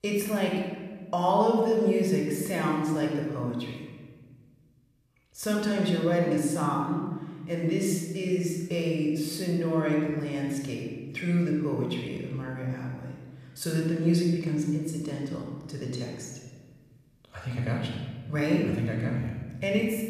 It's like all of the music sounds like the poetry. Sometimes you're writing a song and this is a sonoric landscape through the poetry of Margaret Atwood, so that the music becomes incidental to the text. I think I got you right. I think I got you, and it's